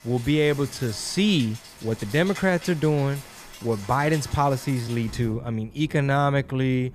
will be able to see what the democrats are doing what biden's policies lead to i mean economically